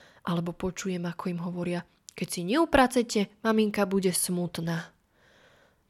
alebo počujem, ako im hovoria, keď si neupracete, maminka bude smutná.